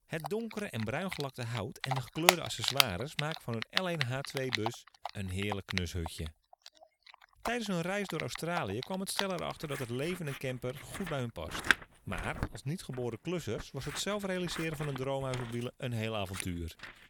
Het donkere en bruin gelakte hout en de gekleurde accessoires maken van hun L1-H2-bus een heerlijk knushutje. Tijdens hun reis door Australië kwam het stel erachter dat het leven in een camper goed bij hun past. Maar als niet-geboren klussers was het zelf realiseren van een droomhuis op een heel avontuur.